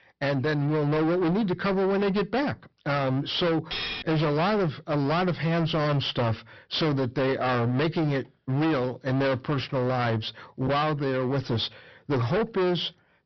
And then we'll know what we need to cover when they get back. Um, so there's a lot of a lot of hands-on stuff, so that they are making it real in their personal lives while they are with us. The hope is